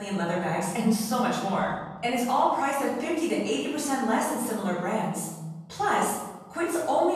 leather bags, and so much more. And it's all priced at 50 to 80% less than similar brands. Plus, Quince only